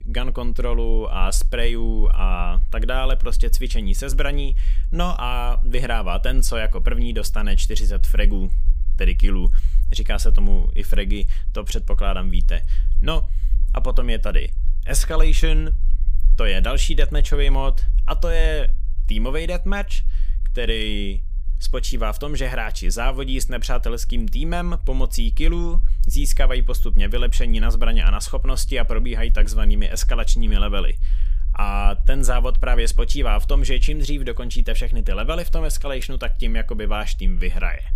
gun kontrolu a sprayů a tak dále, prostě cvičení se zbraní, no a vyhrává ten, co jako první dostane 40 fregů, tedy kilů, říká se tomu i fregy, to předpokládám víte. No a potom je tady Escalation, to je další deathmatchový mod a to je týmový deathmatch, který Spočívá v tom, že hráči závodí s nepřátelským týmem pomocí kilů, získávají postupně vylepšení na zbraně a na schopnosti a probíhají takzvanými eskalačními levely. A ten závod právě spočívá v tom, že čím dřív dokončíte všechny ty levely v tom eskalačnu, tak tím jakoby váš tým vyhraje.